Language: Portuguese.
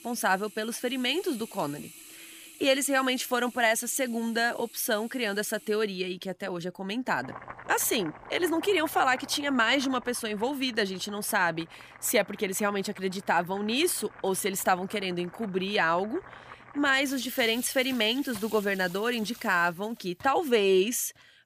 pelos ferimentos do Connolly. E eles realmente foram para essa segunda opção, criando essa teoria e que até hoje é comentada. Assim, eles não queriam falar que tinha mais de uma pessoa envolvida. A gente não sabe se é porque eles realmente acreditavam nisso ou se eles estavam querendo encobrir algo. Mas os diferentes ferimentos do governador indicavam que talvez